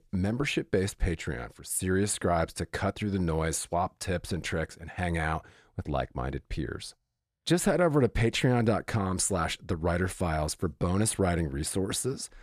membership based Patreon for serious scribes to cut through the noise, swap tips and tricks, and hang out with like minded peers just head over to patreon.com slash the writer files for bonus writing resources